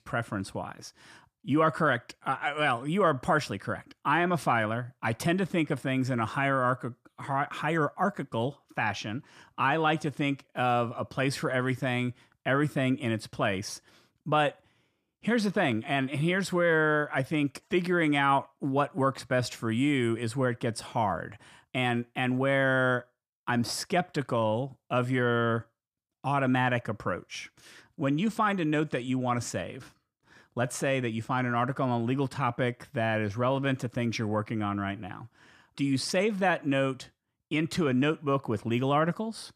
preference-wise. You are correct. Uh, well, you are partially correct. I am a filer. I tend to think of things in a hierarchical hierarchical fashion. I like to think of a place for everything, everything in its place. But here's the thing, and here's where I think figuring out what works best for you is where it gets hard, and and where I'm skeptical of your automatic approach. When you find a note that you want to save, let's say that you find an article on a legal topic that is relevant to things you're working on right now. Do you save that note into a notebook with legal articles?